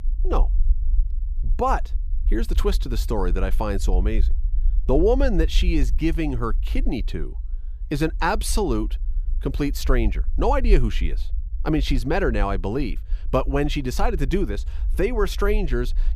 no. But here's the twist to the story that I find so amazing the woman that she is giving her kidney to is an absolute complete stranger. No idea who she is. I mean, she's met her now, I believe. But when she decided to do this, they were strangers,